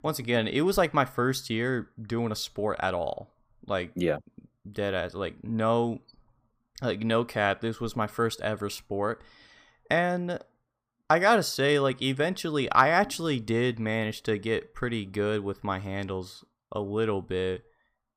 once again it was like my first year doing a sport at all. Like. Yeah. Dead as like no. Like no cap, this was my first ever sport. And I gotta say, like eventually I actually did manage to get pretty good with my handles a little bit